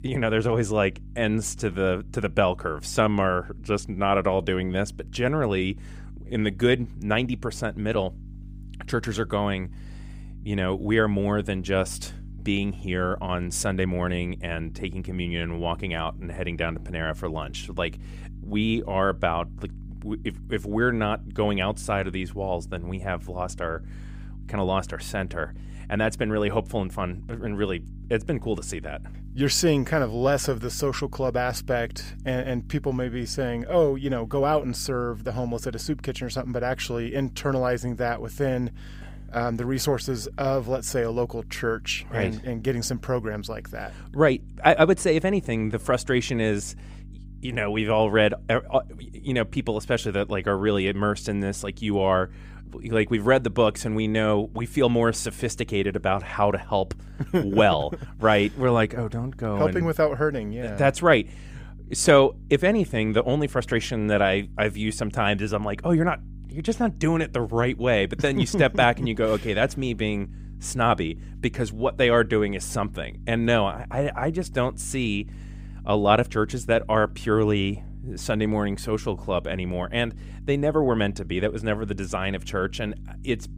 you know there's always like ends to the to the bell curve. Some are just not at all doing this, but generally, in the good ninety percent middle, churches are going. You know, we are more than just being here on Sunday morning and taking communion and walking out and heading down to Panera for lunch. Like we are about like, if if we're not going outside of these walls, then we have lost our kind of lost our center, and that's been really hopeful and fun and really. It's been cool to see that. You're seeing kind of less of the social club aspect, and, and people may be saying, Oh, you know, go out and serve the homeless at a soup kitchen or something, but actually internalizing that within um, the resources of, let's say, a local church right. and, and getting some programs like that. Right. I, I would say, if anything, the frustration is, you know, we've all read, uh, you know, people especially that like are really immersed in this, like you are. Like, we've read the books and we know we feel more sophisticated about how to help well, right? We're like, oh, don't go helping and... without hurting. Yeah, that's right. So, if anything, the only frustration that I, I've used sometimes is I'm like, oh, you're not, you're just not doing it the right way. But then you step back and you go, okay, that's me being snobby because what they are doing is something. And no, I, I, I just don't see a lot of churches that are purely. Sunday morning social club anymore, and they never were meant to be. That was never the design of church, and it's